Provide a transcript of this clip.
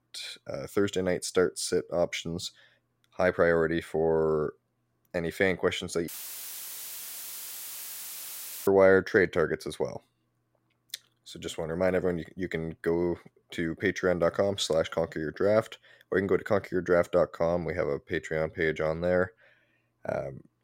uh, Thursday night start sit options, high priority for any fan questions that you waiver wire trade targets as well. So just want to remind everyone, you can go to patreon.com slash ConquerYourDraft, or you can go to ConquerYourDraft.com. We have a Patreon page on there. Um,